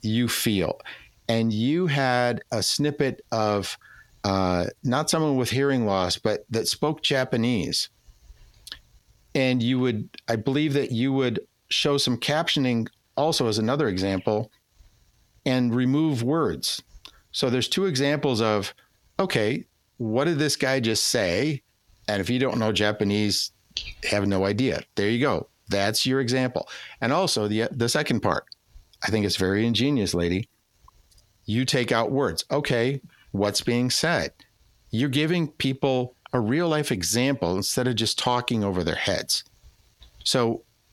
you feel, and you had a snippet of uh, not someone with hearing loss, but that spoke Japanese, and you would I believe that you would show some captioning also as another example, and remove words. So there's two examples of okay what did this guy just say and if you don't know Japanese have no idea there you go that's your example and also the the second part I think it's very ingenious lady you take out words okay what's being said you're giving people a real life example instead of just talking over their heads so